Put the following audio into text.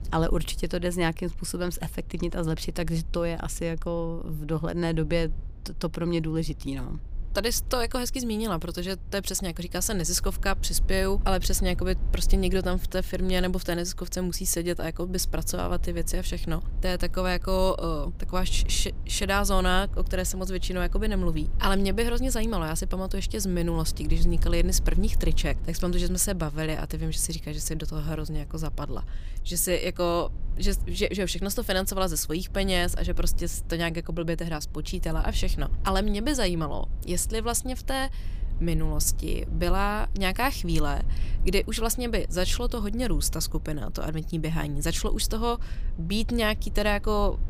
ale určitě to jde s nějakým způsobem zefektivnit a zlepšit takže to je asi jako v dohledné době to, to pro mě důležitý no tady jsi to jako hezky zmínila, protože to je přesně, jako říká se, neziskovka, přispěju, ale přesně jako by prostě někdo tam v té firmě nebo v té neziskovce musí sedět a jako by zpracovávat ty věci a všechno. To je taková jako uh, taková š- š- šedá zóna, o které se moc většinou jako nemluví. Ale mě by hrozně zajímalo, já si pamatuju ještě z minulosti, když vznikaly jedny z prvních triček, tak si pamatuju, že jsme se bavili a ty vím, že si říká, že si do toho hrozně jako zapadla. Že si jako že, že, že, všechno to financovala ze svých peněz a že prostě to nějak jako blběte hrát spočítala a všechno. Ale mě by zajímalo, jestli vlastně v té minulosti byla nějaká chvíle, kdy už vlastně by začalo to hodně růst, ta skupina, to adventní běhání, začalo už z toho být nějaký teda jako,